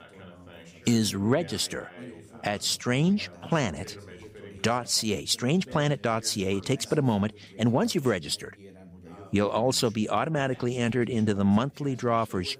is register at Strange Planet. Dot CA, Strangeplanet.ca. It takes but a moment, and once you've registered, you'll also be automatically entered into the monthly draw for